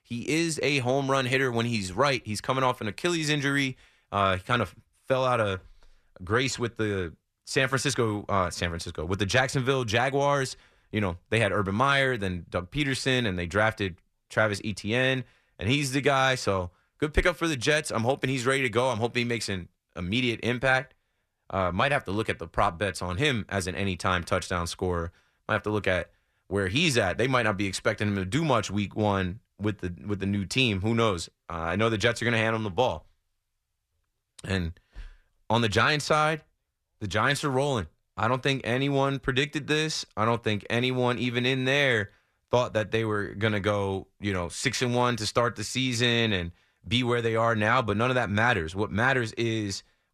He is a home run hitter when he's right. He's coming off an Achilles injury. Uh, he kind of fell out of grace with the. San Francisco, uh, San Francisco, with the Jacksonville Jaguars. You know they had Urban Meyer, then Doug Peterson, and they drafted Travis Etienne, and he's the guy. So good pickup for the Jets. I'm hoping he's ready to go. I'm hoping he makes an immediate impact. Uh, might have to look at the prop bets on him as an anytime touchdown scorer. Might have to look at where he's at. They might not be expecting him to do much week one with the with the new team. Who knows? Uh, I know the Jets are going to hand him the ball. And on the Giants' side. The Giants are rolling. I don't think anyone predicted this. I don't think anyone even in there thought that they were going to go, you know, six and one to start the season and be where they are now. But none of that matters. What matters is